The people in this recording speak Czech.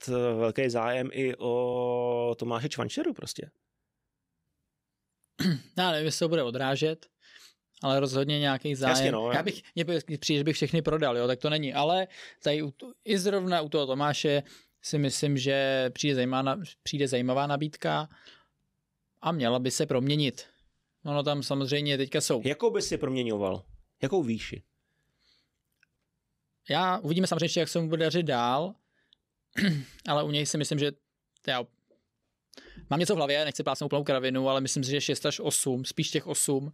velký zájem i o Tomáše Čvančaru prostě. Já nevím, jestli to bude odrážet, ale rozhodně nějaký zájem. Jasně, no, já bych přijde, že bych všechny prodal, jo, tak to není, ale tady u to, i zrovna u toho Tomáše si myslím, že přijde zajímavá, přijde zajímavá nabídka a měla by se proměnit No, tam samozřejmě teďka jsou. Jakou bys si proměňoval? Jakou výši? Já uvidíme samozřejmě, jak se mu bude dařit dál, ale u něj si myslím, že já mám něco v hlavě, nechci plásnout úplnou kravinu, ale myslím si, že 6 až 8, spíš těch 8,